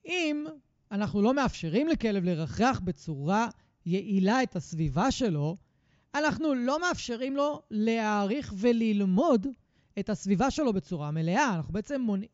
אם אנחנו לא מאפשרים לכלב לרחח בצורה יעילה את הסביבה שלו, אנחנו לא מאפשרים לו להעריך וללמוד את הסביבה שלו בצורה מלאה. אנחנו בעצם